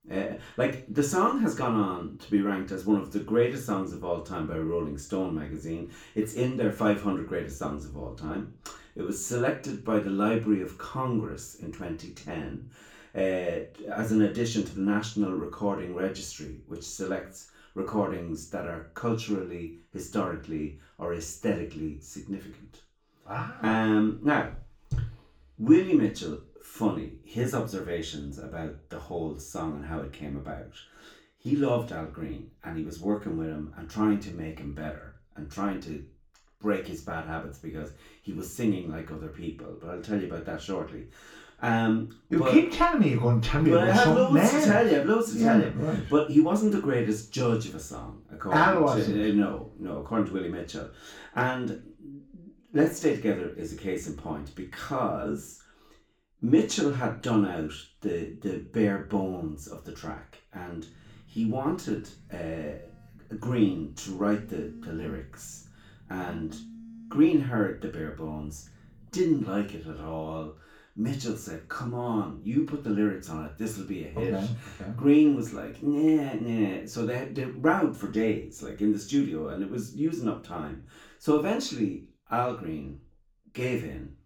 like, the song has gone on to be ranked as one of the greatest songs of all time by Rolling Stone magazine. It's in their 500 greatest songs of all time. It was selected by the Library of Congress in 2010 uh, as an addition to the National Recording Registry, which selects recordings that are culturally, historically, or aesthetically significant. Ah. Um, now, Willie Mitchell, funny his observations about the whole song and how it came about. He loved Al Green and he was working with him and trying to make him better and trying to break his bad habits because he was singing like other people. But I'll tell you about that shortly. Um, you but, keep telling me you're going to tell me but about I something now. You, I have loads to yeah, tell you. I right. But he wasn't the greatest judge of a song. According Al was uh, No, no. According to Willie Mitchell, and. Let's Stay Together is a case in point because Mitchell had done out the the bare bones of the track, and he wanted uh, Green to write the, the lyrics. And Green heard the bare bones, didn't like it at all. Mitchell said, "Come on, you put the lyrics on it. This will be a hit." Okay, okay. Green was like, "Nah, nah." So they they rowed for days, like in the studio, and it was using up time. So eventually. Al Green gave in,